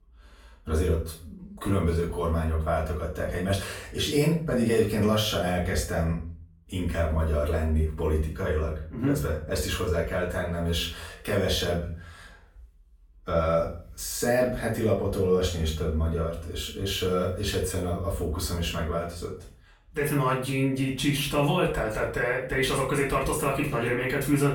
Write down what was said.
Mert azért ott különböző kormányok váltogatták egymást. És én pedig egyébként lassan elkezdtem, inkább magyar lenni politikailag. Uh-huh. Ezbe. Ezt is hozzá kell tennem, és kevesebb uh, szerb heti lapot olvasni, és több magyart, és és, uh, és egyszerűen a, a fókuszom is megváltozott. De te nagy volt, voltál? Tehát te, te is azok közé tartoztál, akik nagy reményeket